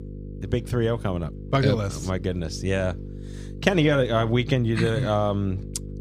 The Big Three O coming up. Bucket list. Oh lists. my goodness, yeah. Kenny, got a weekend. You did a um,